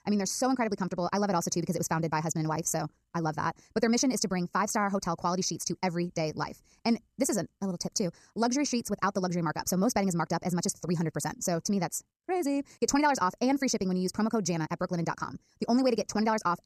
I mean, they're so incredibly comfortable. I love it also too because it was founded by a husband and wife, so I love that. But their mission is to bring five-star hotel quality sheets to everyday life. And this is a, a little tip, too. Luxury sheets without the luxury markup. So most bedding is marked up as much as 300%. So to me, that's crazy. Get $20 off and free shipping when you use promo code Jana at brooklinen.com. The only way to get $20 off